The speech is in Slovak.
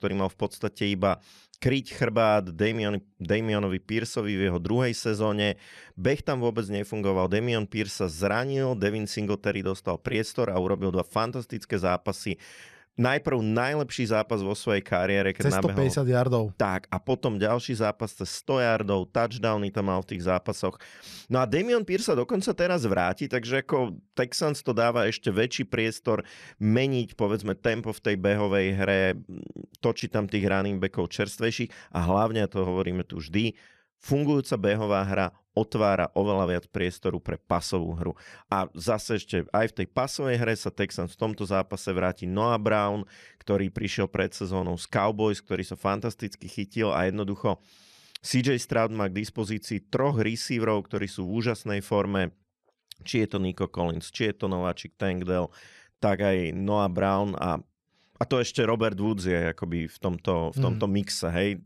mal v podstate iba kryť chrbát Damian Damianovi Piersovi v jeho druhej sezóne beh tam vôbec nefungoval Damian Pierce sa zranil Devin Singletary dostal priestor a urobil dva fantastické zápasy najprv najlepší zápas vo svojej kariére, keď 150 nabéhal. yardov. Tak, a potom ďalší zápas cez 100 yardov, touchdowny tam to mal v tých zápasoch. No a Demion Pierce sa dokonca teraz vráti, takže ako Texans to dáva ešte väčší priestor meniť, povedzme, tempo v tej behovej hre, točiť tam tých running backov čerstvejších a hlavne, a to hovoríme tu vždy, fungujúca behová hra otvára oveľa viac priestoru pre pasovú hru. A zase ešte aj v tej pasovej hre sa Texans v tomto zápase vráti Noah Brown, ktorý prišiel pred sezónou z Cowboys, ktorý sa so fantasticky chytil a jednoducho CJ Stroud má k dispozícii troch receiverov, ktorí sú v úžasnej forme, či je to Nico Collins, či je to Nováčik Tankdale, tak aj Noah Brown a a to ešte Robert Woods je akoby v tomto, v tomto mixe, mm. hej,